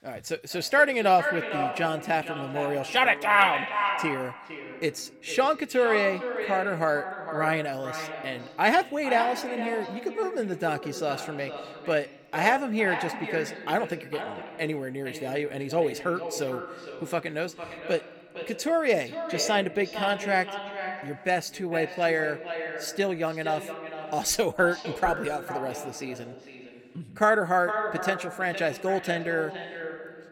So so starting it off with the John Taffer Memorial, shut it down, tier. It's Sean Couturier, Carter Hart, Ryan Ellis, and I have Wade Allison in here. You could move him in the donkey sauce for me, but I have him here just because I don't think you're getting anywhere near his value, and he's always hurt, so who fucking knows? But Couturier just signed a big contract, your best two way player, still young enough, also hurt, and probably out for the rest of the season. Mm-hmm. Carter Hart, potential franchise goaltender